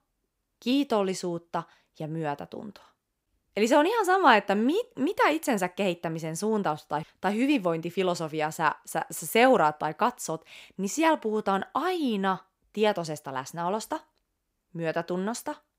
kiitollisuutta ja myötätuntoa. Eli se on ihan sama, että mit, mitä itsensä kehittämisen suuntausta tai, tai hyvinvointifilosofiaa sä, sä, sä seuraat tai katsot, niin siellä puhutaan aina tietoisesta läsnäolosta, myötätunnosta